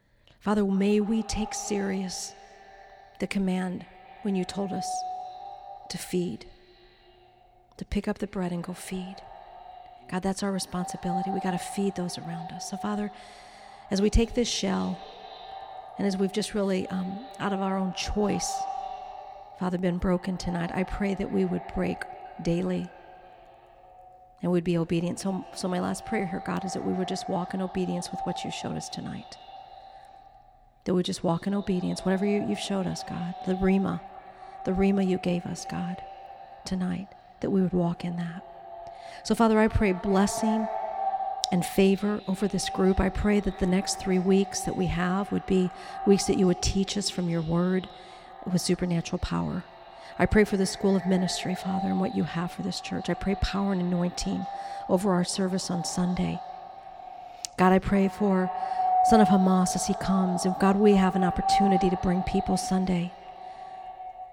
Father, may we take serious the command when you told us to feed, to pick up the bread and go feed. God, that's our responsibility. We got to feed those around us. So, Father, as we take this shell, and as we've just really, um, out of our own choice, Father, been broken tonight, I pray that we would break daily and we'd be obedient so, so my last prayer here god is that we would just walk in obedience with what you showed us tonight that we just walk in obedience whatever you, you've showed us god the rima the rima you gave us god tonight that we would walk in that so father i pray blessing and favor over this group i pray that the next three weeks that we have would be weeks that you would teach us from your word with supernatural power i pray for the school of ministry father and what you have for this church i pray power and anointing over our service on sunday god i pray for son of hamas as he comes and god we have an opportunity to bring people sunday